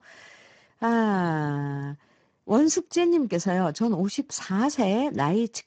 아, 원숙재님께서요. 전 54세 나이